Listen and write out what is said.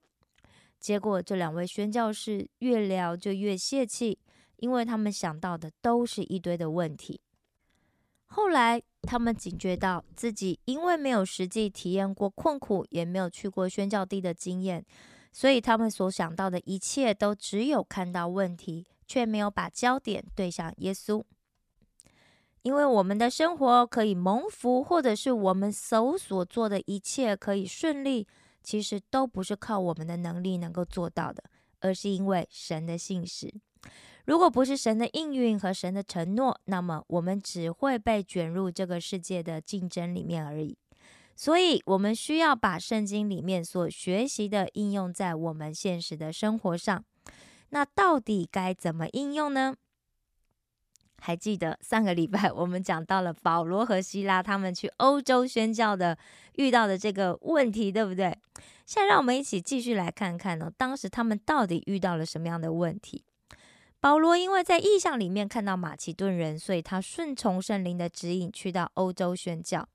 结果，这两位宣教士越聊就越泄气，因为他们想到的都是一堆的问题。后来，他们警觉到自己因为没有实际体验过困苦，也没有去过宣教地的经验，所以他们所想到的一切都只有看到问题，却没有把焦点对向耶稣。因为我们的生活可以蒙福，或者是我们手所做的一切可以顺利。其实都不是靠我们的能力能够做到的，而是因为神的信使，如果不是神的应允和神的承诺，那么我们只会被卷入这个世界的竞争里面而已。所以，我们需要把圣经里面所学习的应用在我们现实的生活上。那到底该怎么应用呢？还记得上个礼拜我们讲到了保罗和希拉他们去欧洲宣教的遇到的这个问题，对不对？现在让我们一起继续来看看呢，当时他们到底遇到了什么样的问题？保罗因为在意象里面看到马其顿人，所以他顺从圣灵的指引去到欧洲宣教